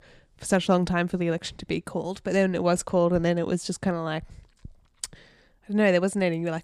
for such a long time for the election to be called, but then it was called and then it was just kind of like, no, there wasn't any